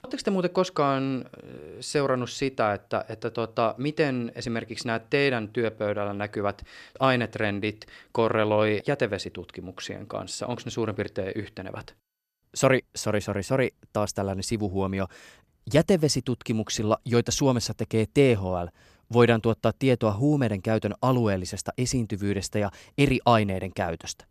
te muuten koskaan seurannut sitä, että, että tota, miten esimerkiksi nämä teidän työpöydällä näkyvät ainetrendit korreloi jätevesitutkimuksien kanssa? Onko ne suurin piirtein yhtenevät? Sori, sori, sori, taas tällainen sivuhuomio. Jätevesitutkimuksilla, joita Suomessa tekee THL, voidaan tuottaa tietoa huumeiden käytön alueellisesta esiintyvyydestä ja eri aineiden käytöstä.